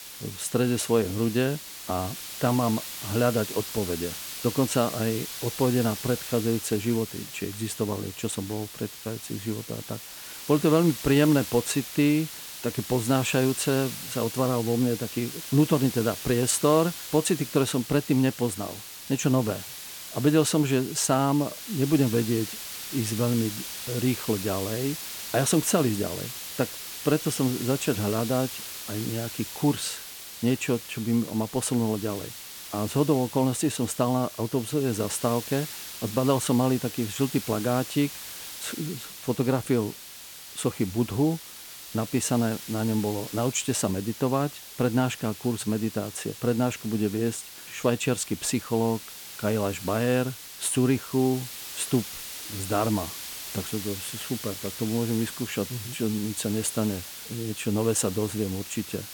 v strede svojej hrude a tam mám hľadať odpovede. Dokonca aj odpovede na predchádzajúce životy, či existovali, čo som bol v predchádzajúcich životoch a tak. Boli to veľmi príjemné pocity, také poznášajúce, sa otváral vo mne taký vnútorný teda priestor, pocity, ktoré som predtým nepoznal, niečo nové. A vedel som, že sám nebudem vedieť ísť veľmi rýchlo ďalej. A ja som chcel ísť ďalej. Tak preto som začal hľadať aj nejaký kurz, niečo, čo by ma posunulo ďalej. A zhodou okolností som stál na autobusovej zastávke a zbadal som malý taký žltý plagátik s fotografiou Sochy Budhu. Napísané na ňom bolo ⁇ Naučte sa meditovať, prednáška a kurz meditácie ⁇ Prednášku bude viesť švajčiarsky psychológ Kajlaš Bayer z Zurichu, vstup zdarma. Tak som to super, tak to môžem vyskúšať, mm -hmm. čo nič sa nestane, niečo nové sa dozviem určite.